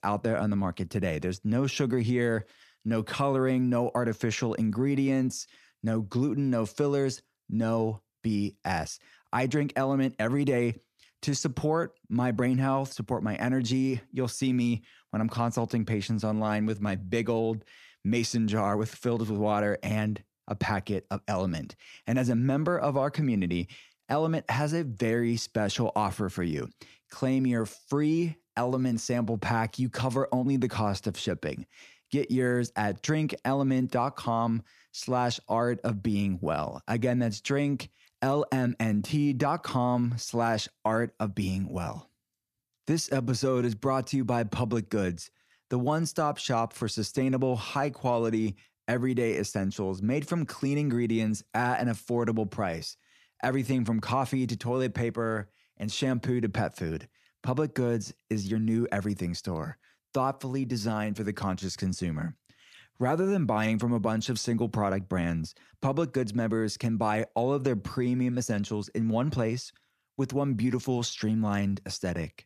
out there on the market today. There's no sugar here, no coloring, no artificial ingredients, no gluten, no fillers, no BS. I drink Element every day. To support my brain health, support my energy, you'll see me when I'm consulting patients online with my big old mason jar with filled with water and a packet of Element. And as a member of our community, Element has a very special offer for you. Claim your free element sample pack. You cover only the cost of shipping. Get yours at drinkelement.com/slash being well. Again, that's drink lmntcom art well This episode is brought to you by Public Goods, the one-stop shop for sustainable, high-quality everyday essentials made from clean ingredients at an affordable price. Everything from coffee to toilet paper and shampoo to pet food. Public Goods is your new everything store, thoughtfully designed for the conscious consumer. Rather than buying from a bunch of single product brands, Public Goods members can buy all of their premium essentials in one place with one beautiful, streamlined aesthetic.